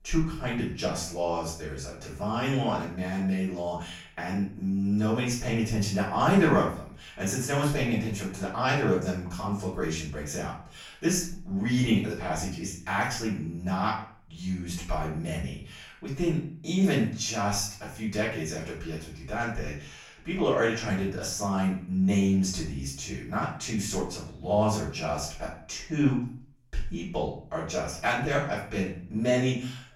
two kind of just laws there's a divine law and a man-made law and nobody's paying attention to either of them and since no one's paying attention to either of them conflagration breaks out this reading of the passage is actually not Used by many. Within even just a few decades after Pietro di Dante, people are already trying to assign names to these two. Not two sorts of laws are just, but two people are just. And there have been many